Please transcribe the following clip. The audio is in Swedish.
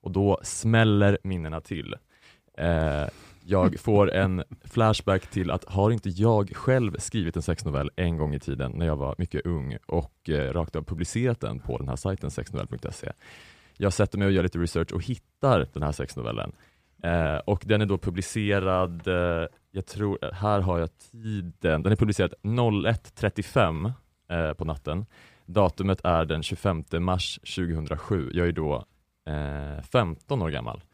och då smäller minnena till. Eh, jag får en flashback till att har inte jag själv skrivit en sexnovell en gång i tiden när jag var mycket ung och eh, rakt av publicerat den på den här sajten sexnovell.se. Jag sätter mig och gör lite research och hittar den här sexnovellen eh, och den är då publicerad, eh, jag tror här har jag tiden, den är publicerad 01.35 på natten. Datumet är den 25 mars 2007. Jag är då eh, 15 år gammal